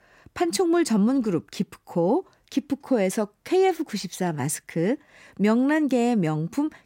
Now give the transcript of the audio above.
판촉물 전문 그룹 기프코, 기프코에서 KF94 마스크, 명란계의 명품